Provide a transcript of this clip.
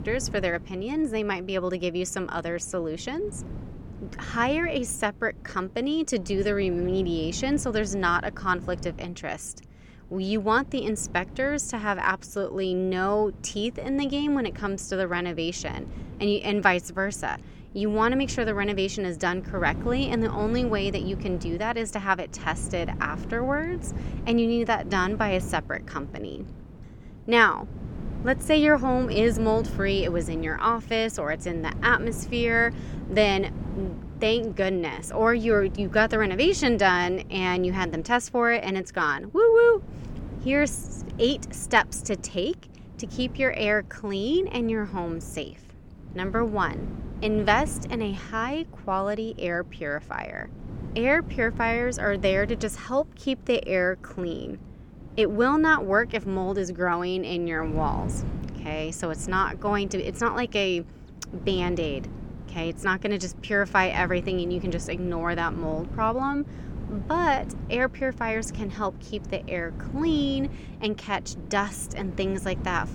for their opinions. They might be able to give you some other solutions. Hire a separate company to do the remediation so there's not a conflict of interest. You want the inspectors to have absolutely no teeth in the game when it comes to the renovation and, you, and vice versa. You want to make sure the renovation is done correctly. And the only way that you can do that is to have it tested afterwards. And you need that done by a separate company. Now, let's say your home is mold free, it was in your office or it's in the atmosphere. Then, thank goodness. Or you're, you got the renovation done and you had them test for it and it's gone. Woo woo. Here's eight steps to take to keep your air clean and your home safe. Number one, invest in a high quality air purifier. Air purifiers are there to just help keep the air clean. It will not work if mold is growing in your walls, okay? So it's not going to, it's not like a band aid, okay? It's not gonna just purify everything and you can just ignore that mold problem. But air purifiers can help keep the air clean and catch dust and things like that